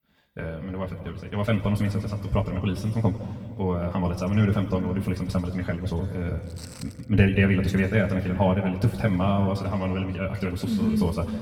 Eh, men det var för Jag vill säga Jag var 15 och så minns jag att jag satt och pratade med polisen som kom. Och eh, Han var lite så här, men nu är du 15 och du får liksom bestämma lite mer själv och så. Eh, men det, det jag vill att du ska veta är att den här killen har det väldigt tufft hemma. och alltså det, Han var nog väldigt mycket aktuell hos mm. och så, och så,